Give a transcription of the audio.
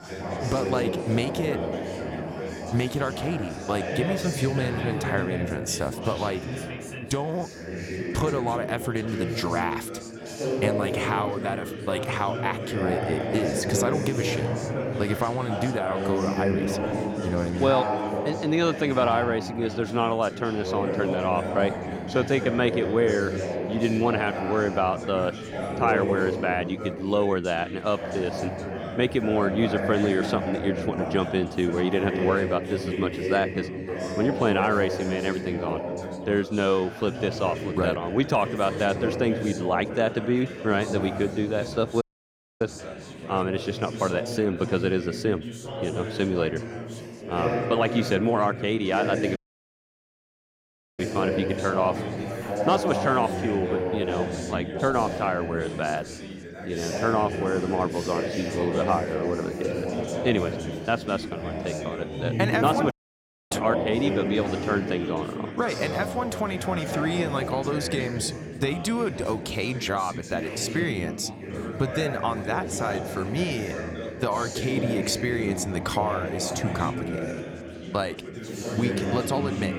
But like make it make it arcadey. Like give me some fuel management tire management and stuff. But like don't put a lot of effort into the draft and like how that of like how accurate it is. Cause I don't give a shit. Like if I want to do that, I'll go to iRacing. You know what I mean? Well and, and the other thing about iRacing is there's not a lot of turn this on, turn that off, right? So if they could make it where you didn't wanna to have to worry about the tire wear is bad, you could lower that and up this and Make it more user friendly or something that you're just wanting to jump into where you didn't have to worry about this as much as that. Because when you're playing iRacing, man, everything's on. There's no flip this off, flip right. that on. We talked about that. There's things we'd like that to be, right? That we could do that stuff with. Um, and it's just not part of that sim because it is a sim, you know, simulator. Um, but like you said, more arcadey. I, I think it'd be fun if you could turn off, not so much turn off fuel, but, you know, like turn off tire wear is bad. You know, turn off where the marbles aren't so you can go a little bit higher or whatever the case may be. Anyways. That's, that's kind of my take on it that and f1, not so much arcadey, but be able to turn things on and off right and f1 2023 and like all those games they do a okay job at that experience but then on that side for me the arcadey experience in the car is too complicated like we let's all admit